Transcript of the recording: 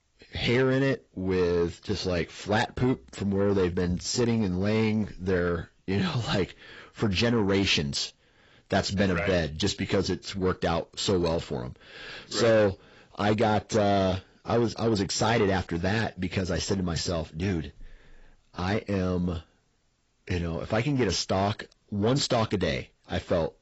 hair in it with just like flat poop from where they've been sitting and laying there you know like for generations that's been right. a bed just because it's worked out so well for them right. so i got uh, i was i was excited after that because i said to myself dude i am you know if i can get a stock one stock a day i felt